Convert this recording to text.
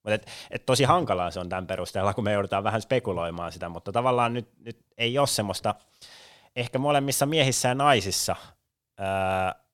Mut et, et tosi hankalaa se on tämän perusteella, kun me joudutaan vähän spekuloimaan sitä, mutta tavallaan nyt, nyt ei ole semmoista ehkä molemmissa miehissä ja naisissa. Äh,